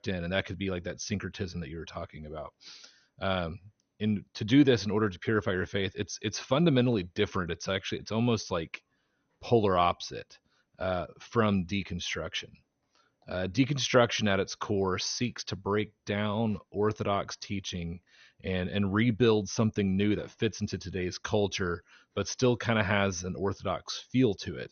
in, and that could be like that syncretism that you were talking about. And um, to do this, in order to purify your faith, it's it's fundamentally different. It's actually it's almost like polar opposite uh, from deconstruction. Uh, deconstruction at its core seeks to break down orthodox teaching and and rebuild something new that fits into today's culture, but still kind of has an orthodox feel to it.